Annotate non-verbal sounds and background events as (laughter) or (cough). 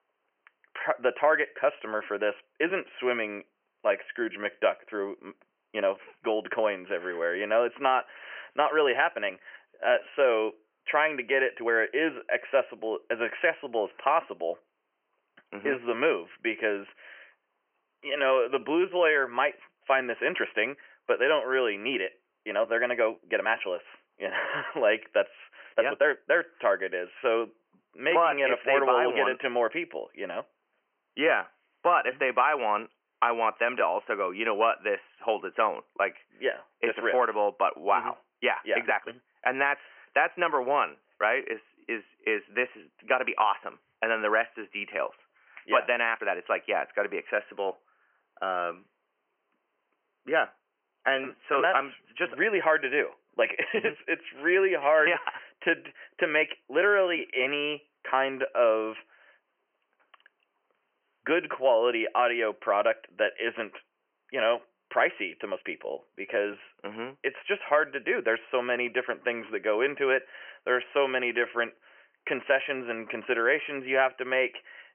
the target customer for this isn't swimming like Scrooge McDuck through you know gold (laughs) coins everywhere, you know? It's not not really happening. Uh, so trying to get it to where it is accessible as accessible as possible. Mm-hmm. is the move because you know the blues lawyer might find this interesting but they don't really need it you know they're gonna go get a matchless you know (laughs) like that's that's yeah. what their their target is so making but it affordable will get it to more people you know yeah but mm-hmm. if they buy one I want them to also go you know what this holds its own like yeah it's affordable rips. but wow mm-hmm. yeah, yeah exactly mm-hmm. and that's that's number one right is is is this has gotta be awesome and then the rest is details. Yeah. But then after that, it's like, yeah, it's got to be accessible. Um, yeah. And, and so and that's I'm just really hard to do. Like, mm-hmm. it's it's really hard (laughs) yeah. to, to make literally any kind of good quality audio product that isn't, you know, pricey to most people because mm-hmm. it's just hard to do. There's so many different things that go into it, there are so many different. Concessions and considerations you have to make,